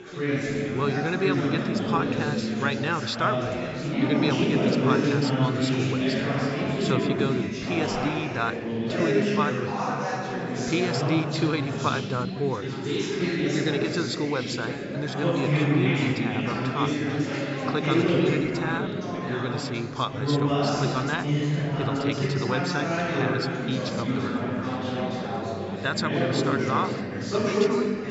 Well, you're gonna be able to get these podcasts right now to start with. You're gonna be able to get these podcasts on the school website. So if you go to psd.285 wait psd285.org you're going to get to the school website and there's going to be a community tab up top. Click on the community tab, you're going to see potlight stories. Click on that, it'll take you to the website that has each of the recordings. That's how we're going to start it off. Eventually,